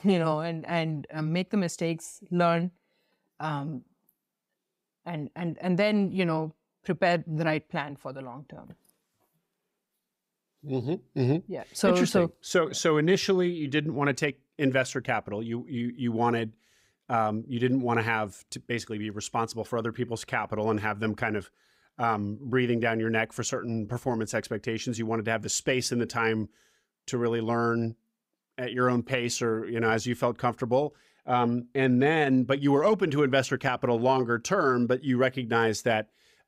you know and and uh, make the mistakes learn um, and and and then you know prepare the right plan for the long term mm-hmm, mm-hmm. yeah so, Interesting. So, so so initially you didn't want to take investor capital you you you wanted um, you didn't want to have to basically be responsible for other people's capital and have them kind of um, breathing down your neck for certain performance expectations. You wanted to have the space and the time to really learn at your own pace, or you know, as you felt comfortable. Um, and then, but you were open to investor capital longer term, but you recognized that